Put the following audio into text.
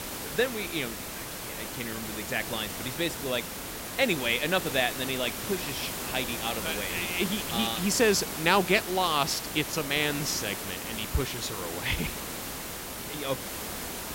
then we, you know, I can't, I can't remember the exact lines, but he's basically like, anyway, enough of that. And then he like pushes Heidi out of the uh, way. He, uh, he he says, now get lost. It's a man's segment. And he pushes her away. oh,